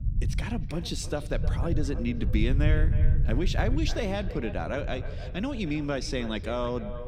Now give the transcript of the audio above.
it's got a bunch of stuff that probably doesn't need to be in there. I wish I wish they had put it out. I, I, I know what you mean by saying like, oh,